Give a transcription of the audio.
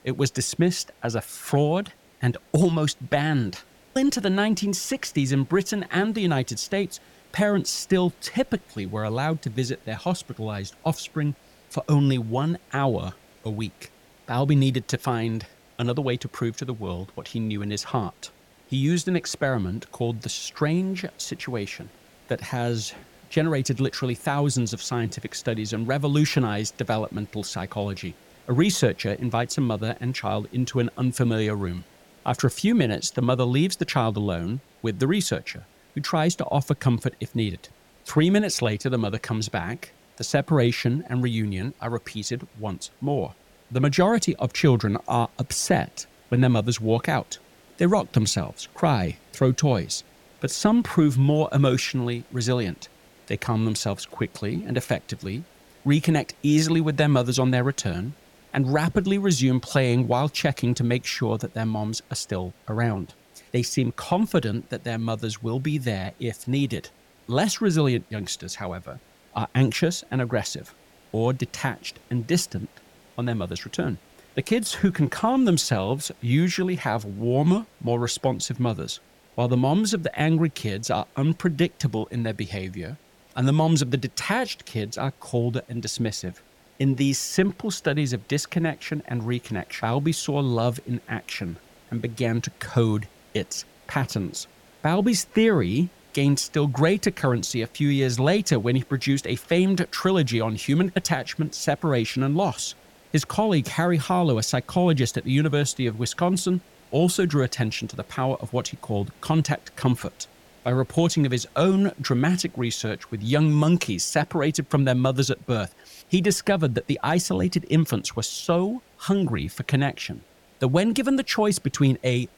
It was dismissed as a fraud and almost banned. Into the 1960s in Britain and the United States, parents still typically were allowed to visit their hospitalized offspring for only one hour a week. Balby needed to find another way to prove to the world what he knew in his heart. He used an experiment called the Strange Situation that has generated literally thousands of scientific studies and revolutionized developmental psychology. A researcher invites a mother and child into an unfamiliar room. After a few minutes, the mother leaves the child alone with the researcher, who tries to offer comfort if needed. Three minutes later, the mother comes back. The separation and reunion are repeated once more. The majority of children are upset when their mothers walk out. They rock themselves, cry, throw toys, but some prove more emotionally resilient. They calm themselves quickly and effectively, reconnect easily with their mothers on their return, and rapidly resume playing while checking to make sure that their moms are still around. They seem confident that their mothers will be there if needed. Less resilient youngsters, however, are anxious and aggressive, or detached and distant. On their mother's return. The kids who can calm themselves usually have warmer, more responsive mothers, while the moms of the angry kids are unpredictable in their behavior, and the moms of the detached kids are colder and dismissive. In these simple studies of disconnection and reconnection, Balbi saw love in action and began to code its patterns. Balbi's theory gained still greater currency a few years later when he produced a famed trilogy on human attachment, separation, and loss. His colleague, Harry Harlow, a psychologist at the University of Wisconsin, also drew attention to the power of what he called contact comfort. By reporting of his own dramatic research with young monkeys separated from their mothers at birth, he discovered that the isolated infants were so hungry for connection that when given the choice between a